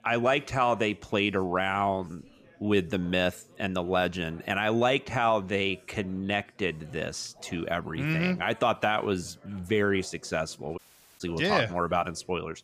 I liked how they played around with the myth and the legend, and I liked how they connected this to everything. Mm-hmm. I thought that was very successful, which obviously we'll yeah. talk more about in spoilers.